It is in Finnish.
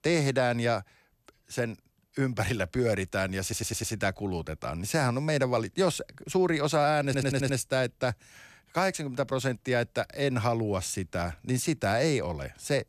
tehdään ja sen ympärillä pyöritään ja sitä kulutetaan, niin sehän on meidän valinta. Jos suuri osa äänestää, että 80 prosenttia, että en halua sitä, niin sitä ei ole. Se,